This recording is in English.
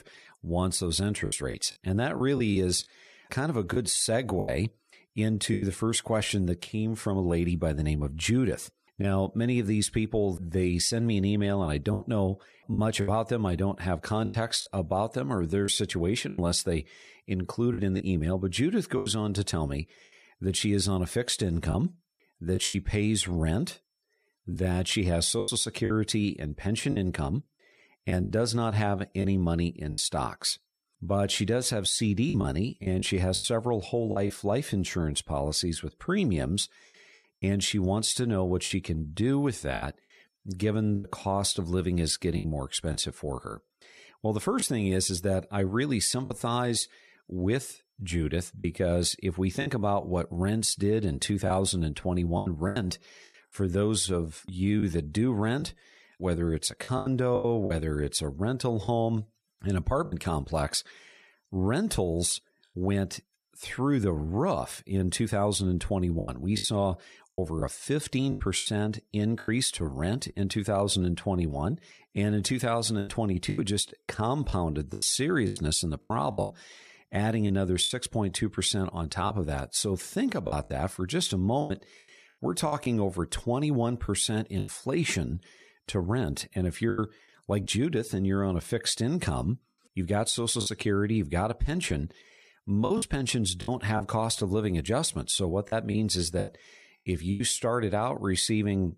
wants those interest rates. And that really is kind of a good segue into the first question that came from a lady by the name of Judith. Now, many of these people, they send me an email and I don't know much about them. I don't have context about them or their situation unless they include it in the email. But Judith goes on to tell me that she is on a fixed income, that she pays rent, that she has social security and pension income and does not have any money in stocks. But she does have CD money and she has several whole life life insurance policies with premiums. And she wants to know what she can do with that, given the cost of living is getting more expensive for her. Well, the first thing is, is that I really sympathize with Judith because if we think about what rents did in 2021, rent for those of you that do rent, whether it's a condo, whether it's a rental home, an apartment complex, rentals went through the rough in 2021, we saw over a 15 percent increase to rent in 2021, and in 2022, it just compounded the seriousness and the problem, adding another 6.2 percent on top of that. So think about that for just a moment. We're talking over 21 percent inflation to rent, and if you're like Judith and you're on a fixed income, you've got Social Security, you've got a pension. Most pensions don't have cost of living adjustments. So what that means is that if you started out receiving,